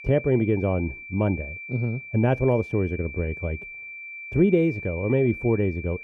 tampering begins on Monday, mm-hmm. and that's when all the stories are going to break. Like three days ago, or maybe four days ago,